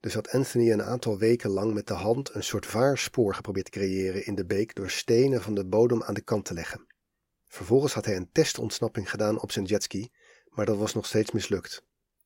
Dus had Anthony een aantal weken lang met de hand een soort vaarspoor geprobeerd te creëren in de beek door stenen van de bodem aan de kant te leggen. Vervolgens had hij een testontsnapping gedaan op zijn jetski, maar dat was nog steeds mislukt.